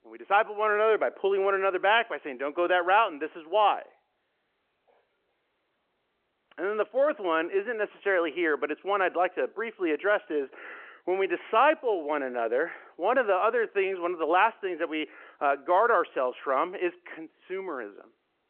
and we disciple one another by pulling one another back by saying don't go that route and this is why and then the fourth one isn't necessarily here but it's one i'd like to briefly address is when we disciple one another one of the other things one of the last things that we uh, guard ourselves from is consumerism